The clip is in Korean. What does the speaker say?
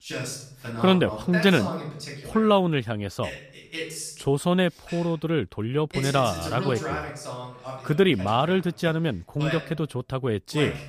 그런데 황제는 홀라운을 향해서 조선의 포로들을 돌려 보내라라고 했고요 그들이 말을 듣지 않으면 공격해도 좋다고 했지.